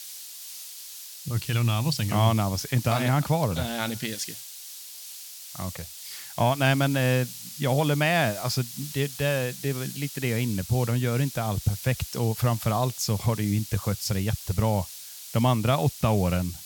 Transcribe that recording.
Ja, ah, inte han, nej, Är han kvar? Eller? Nej, han är PSG. Okay. Ah, nej, men, eh, jag håller med. Alltså, det är lite det jag är inne på. De gör inte allt perfekt. Och Framför allt har det ju inte sig jättebra. De andra åtta åren,